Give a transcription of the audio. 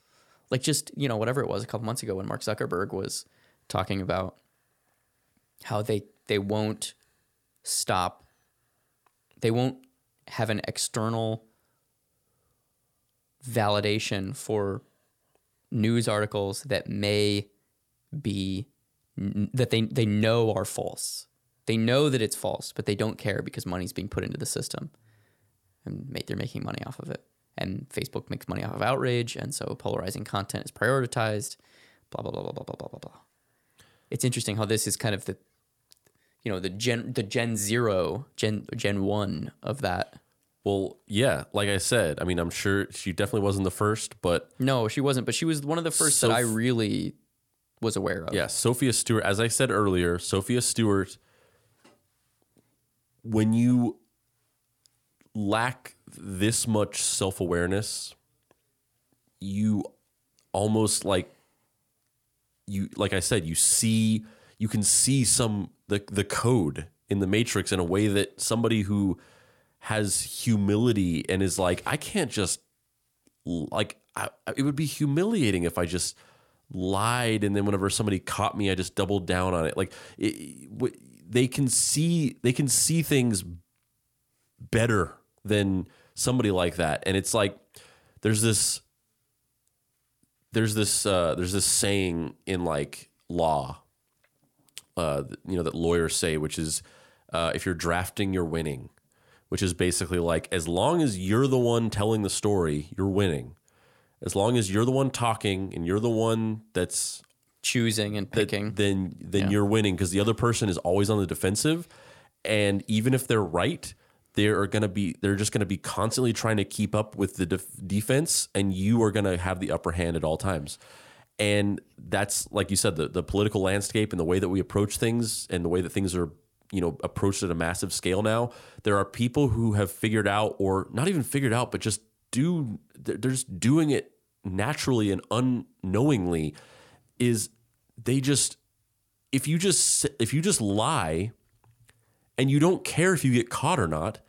like just you know whatever it was a couple months ago when Mark Zuckerberg was talking about how they they won't stop they won't have an external Validation for news articles that may be that they they know are false. They know that it's false, but they don't care because money's being put into the system, and made, they're making money off of it. And Facebook makes money off of outrage, and so polarizing content is prioritized. Blah blah blah blah blah blah blah blah. It's interesting how this is kind of the you know the gen the gen zero gen gen one of that. Well, yeah, like I said. I mean, I'm sure she definitely wasn't the first, but No, she wasn't, but she was one of the first Sof- that I really was aware of. Yeah, Sophia Stewart, as I said earlier, Sophia Stewart when you lack this much self-awareness, you almost like you like I said, you see you can see some the the code in the matrix in a way that somebody who has humility and is like, I can't just like I, it would be humiliating if I just lied and then whenever somebody caught me, I just doubled down on it. Like it, they can see they can see things better than somebody like that. And it's like there's this there's this uh, there's this saying in like law uh, you know that lawyers say, which is uh, if you're drafting, you're winning which is basically like as long as you're the one telling the story you're winning as long as you're the one talking and you're the one that's choosing and picking that, then then yeah. you're winning cuz the other person is always on the defensive and even if they're right they are going to be they're just going to be constantly trying to keep up with the def- defense and you are going to have the upper hand at all times and that's like you said the the political landscape and the way that we approach things and the way that things are you know, approached at a massive scale. Now there are people who have figured out, or not even figured out, but just do. They're just doing it naturally and unknowingly. Is they just if you just if you just lie, and you don't care if you get caught or not,